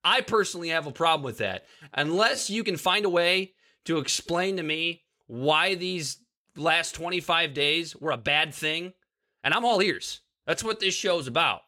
I personally have a problem with that. Unless you can find a way to explain to me why these last 25 days were a bad thing, and I'm all ears. That's what this show is about.